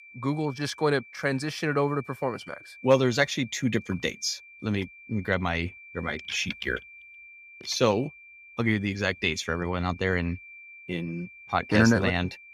google's just going to transition it over to performance max well there's actually two different dates let me, let me grab, my, grab my sheet here so i'll give you the exact dates for everyone out there in, in podcast Internet. land